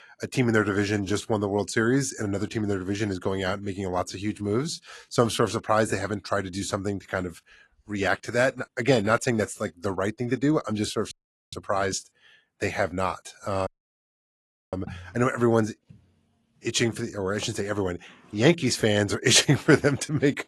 a team in their division just won the World Series, and another team in their division is going out and making lots of huge moves. So I'm sort of surprised they haven't tried to do something to kind of react to that. And again, not saying that's like the right thing to do. I'm just sort of surprised they have not. Um, I know everyone's. Itching for the, or I shouldn't say everyone, Yankees fans are itching for them to make